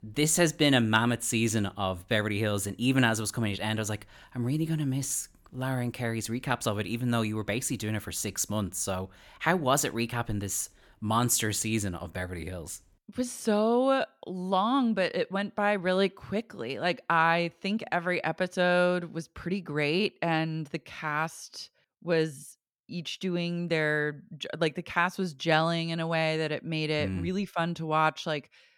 This has been a mammoth season of Beverly Hills. And even as it was coming to end, I was like, I'm really going to miss Lara and Carrie's recaps of it, even though you were basically doing it for six months. So how was it recapping this monster season of Beverly Hills? It was so long, but it went by really quickly. Like, I think every episode was pretty great, and the cast was each doing their like, the cast was gelling in a way that it made it mm. really fun to watch. Like,